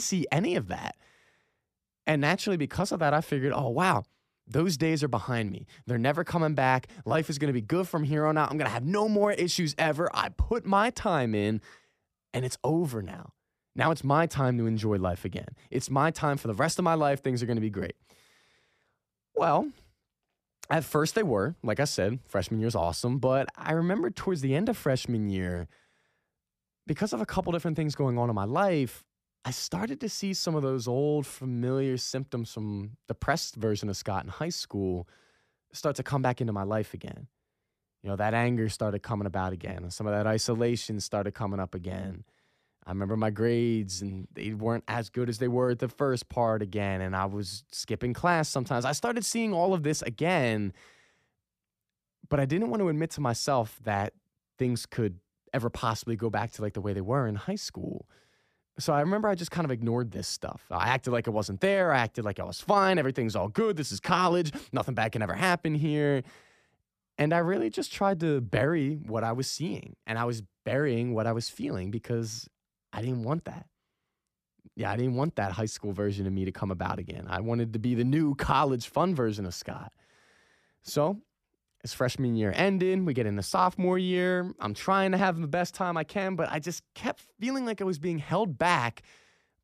see any of that. And naturally, because of that, I figured, oh, wow. Those days are behind me. They're never coming back. Life is going to be good from here on out. I'm going to have no more issues ever. I put my time in and it's over now. Now it's my time to enjoy life again. It's my time for the rest of my life. Things are going to be great. Well, at first they were. Like I said, freshman year is awesome. But I remember towards the end of freshman year, because of a couple different things going on in my life, I started to see some of those old familiar symptoms from the depressed version of Scott in high school start to come back into my life again. You know, that anger started coming about again, and some of that isolation started coming up again. I remember my grades and they weren't as good as they were at the first part again, and I was skipping class sometimes. I started seeing all of this again, but I didn't want to admit to myself that things could ever possibly go back to like the way they were in high school. So, I remember I just kind of ignored this stuff. I acted like it wasn't there. I acted like I was fine. Everything's all good. This is college. Nothing bad can ever happen here. And I really just tried to bury what I was seeing. And I was burying what I was feeling because I didn't want that. Yeah, I didn't want that high school version of me to come about again. I wanted to be the new college fun version of Scott. So, Freshman year ended, we get into sophomore year. I'm trying to have the best time I can, but I just kept feeling like I was being held back